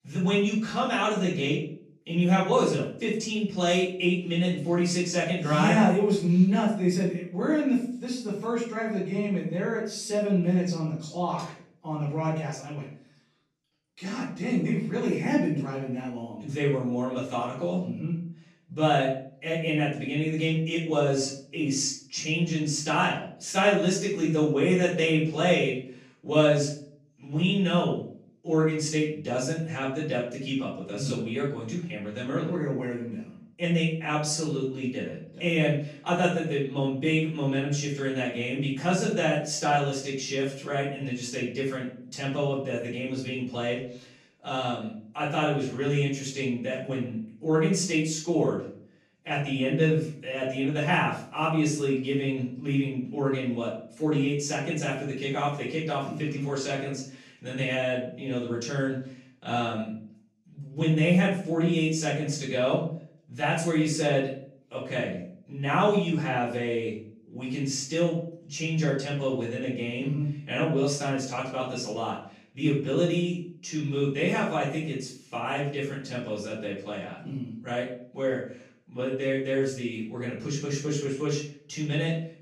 The, when you come out of the gate and you have what was it a fifteen-play, eight-minute and forty-six-second drive? Yeah, it was nuts. They said we're in the. This is the first drive of the game, and they're at seven minutes on the clock on the broadcast, and I went. God dang, they really have been driving that long. They were more methodical. Mm-hmm. But, and at the beginning of the game, it was a change in style. Stylistically, the way that they played was we know Oregon State doesn't have the depth to keep up with us. Mm-hmm. So we are going to hammer them early. We're going to wear them down. And they absolutely did it. Yeah. And I thought that the mo- big momentum shifter in that game, because of that stylistic shift, right, and the, just a different tempo of that the game was being played. Um, I thought it was really interesting that when Oregon State scored at the end of at the end of the half, obviously giving leaving Oregon what forty eight seconds after the kickoff. They kicked off mm-hmm. with fifty four seconds, and then they had you know the return. Um, when they had forty eight seconds to go. That's where you said, okay, now you have a, we can still change our tempo within a game. Mm-hmm. And I know Will Stein has talked about this a lot. The ability to move, they have, I think it's five different tempos that they play at, mm-hmm. right? Where, but there there's the we're gonna push, push, push, push, push, two minute.